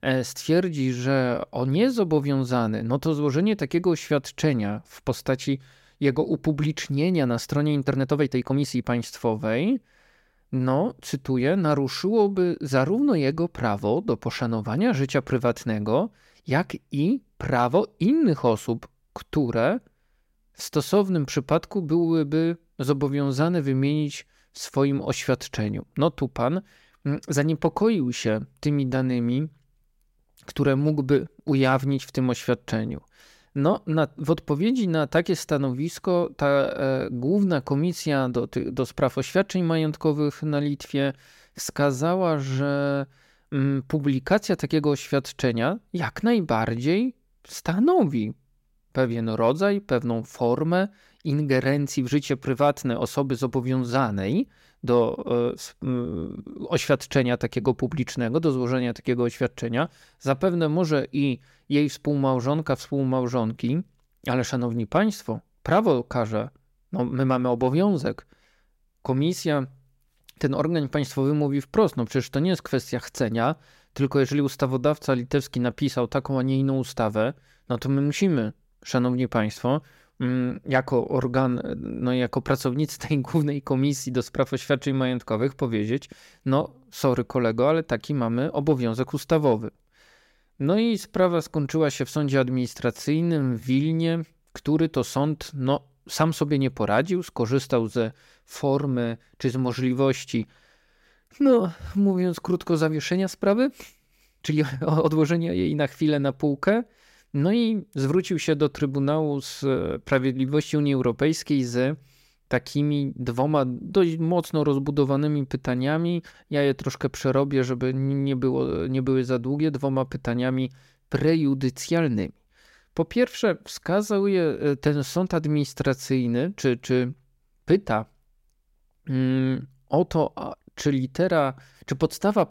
stwierdzi, że on nie zobowiązany, no to złożenie takiego oświadczenia w postaci. Jego upublicznienia na stronie internetowej tej Komisji Państwowej, no, cytuję, naruszyłoby zarówno jego prawo do poszanowania życia prywatnego, jak i prawo innych osób, które w stosownym przypadku byłyby zobowiązane wymienić w swoim oświadczeniu. No, tu pan zaniepokoił się tymi danymi, które mógłby ujawnić w tym oświadczeniu. No, na, w odpowiedzi na takie stanowisko, ta y, główna komisja do, ty, do spraw oświadczeń majątkowych na Litwie wskazała, że y, publikacja takiego oświadczenia jak najbardziej stanowi pewien rodzaj, pewną formę, Ingerencji w życie prywatne osoby zobowiązanej do y, y, oświadczenia takiego publicznego, do złożenia takiego oświadczenia, zapewne może i jej współmałżonka, współmałżonki, ale szanowni państwo, prawo okaże, no, my mamy obowiązek. Komisja ten organ państwowy mówi wprost. No przecież to nie jest kwestia chcenia, tylko jeżeli ustawodawca litewski napisał taką a nie inną ustawę, no to my musimy, szanowni państwo. Jako organ, no, jako pracownicy tej głównej komisji do spraw oświadczeń majątkowych, powiedzieć: No, sorry kolego, ale taki mamy obowiązek ustawowy. No i sprawa skończyła się w sądzie administracyjnym w Wilnie, który to sąd no, sam sobie nie poradził, skorzystał ze formy czy z możliwości, no mówiąc krótko, zawieszenia sprawy czyli odłożenia jej na chwilę na półkę. No, i zwrócił się do Trybunału Sprawiedliwości Unii Europejskiej z takimi dwoma dość mocno rozbudowanymi pytaniami. Ja je troszkę przerobię, żeby nie, było, nie były za długie. Dwoma pytaniami prejudycjalnymi. Po pierwsze, wskazuje ten sąd administracyjny, czy, czy pyta um, o to, czy litera, czy podstawa